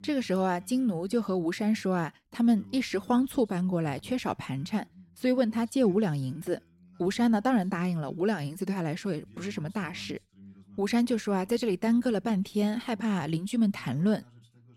这个时候啊，金奴就和吴山说啊，他们一时慌促搬过来，缺少盘缠。所以问他借五两银子，吴山呢当然答应了。五两银子对他来说也不是什么大事。吴山就说啊，在这里耽搁了半天，害怕邻居们谈论